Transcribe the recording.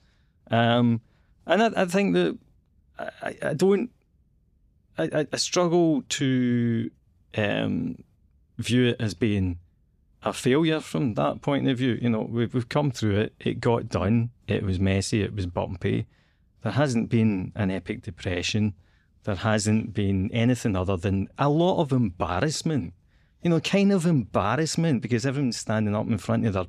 Um, and I, I think that I, I don't. I, I struggle to um, view it as being a failure from that point of view. You know, we've we've come through it. It got done. It was messy. It was bumpy. There hasn't been an epic depression. There hasn't been anything other than a lot of embarrassment. You know, kind of embarrassment because everyone's standing up in front of